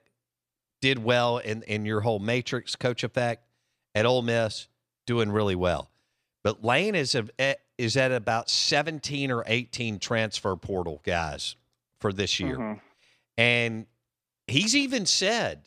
did well in, in your whole matrix coach effect at Ole Miss. Doing really well, but Lane is a is at about seventeen or eighteen transfer portal guys for this year, mm-hmm. and he's even said